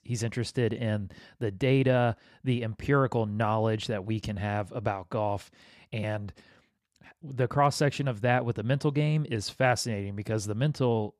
he's interested in the data, the empirical knowledge that we can have about golf, and. The cross section of that with the mental game is fascinating because the mental